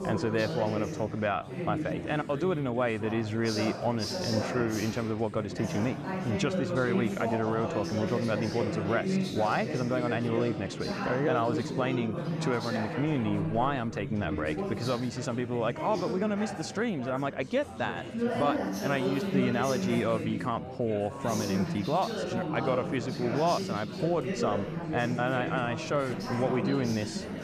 And so therefore, I'm going to talk about. My faith, and I'll do it in a way that is really honest and true in terms of what God is teaching me. Just this very week, I did a real talk, and we we're talking about the importance of rest. Why? Because I'm going on annual leave next week, and I was explaining to everyone in the community why I'm taking that break. Because obviously, some people are like, "Oh, but we're going to miss the streams," and I'm like, "I get that," but and I used the analogy of you can't pour from an empty glass. And I got a physical glass, and I poured some, and and I, and I showed what we do in this